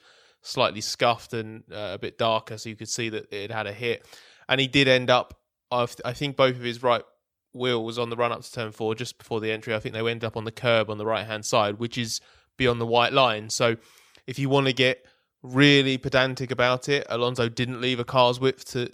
slightly scuffed and uh, a bit darker, so you could see that it had a hit. And he did end up, I think both of his right wheels on the run up to turn four just before the entry. I think they went up on the curb on the right hand side, which is beyond the white line. So if you want to get really pedantic about it, Alonso didn't leave a car's width to